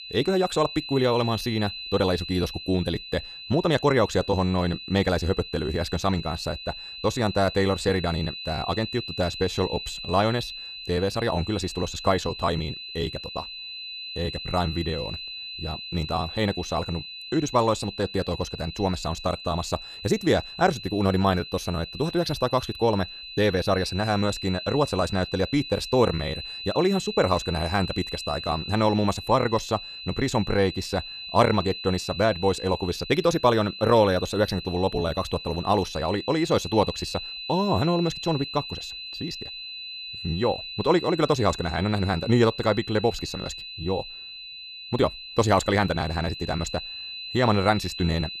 Eiköhän jakso olla pikkuhiljaa olemaan siinä. Todella iso kiitos kun kuuntelitte. Muutamia korjauksia tohon noin meikäläisi höpöttelyihin äsken Samin kanssa, että tosiaan tämä Taylor Seridanin tämä agenttijuttu, tämä Special Ops Lioness TV-sarja on kyllä siis tulossa Sky Show Timeen, eikä, tota, Prime Videoon. Ja niin tää on heinäkuussa alkanut Yhdysvalloissa, mutta ei ole tietoa, koska tämä Suomessa on starttaamassa. Ja sit vielä ärsytti, kun unohdin mainita tuossa, no, että 1923 TV-sarjassa nähdään myöskin ruotsalaisnäyttelijä Peter Stormeir. Ja oli ihan superhauska nähdä häntä pitkästä aikaa. Hän on ollut muun muassa Fargossa, no Prison Breakissä, Armageddonissa, Bad Boys-elokuvissa. Teki tosi paljon rooleja tuossa 90-luvun lopulla ja 2000-luvun alussa ja oli, oli, isoissa tuotoksissa. Aa, hän on ollut myöskin John Wick 2. Siistiä. Joo. Mutta oli, oli, kyllä tosi hauska nähdä, en ole nähnyt häntä. Niin ja totta kai Big Lebowskissa myöskin. Joo. Mutta joo, tosi hauska oli häntä nähdä. Hän esitti tämmöistä hieman ränsistyneen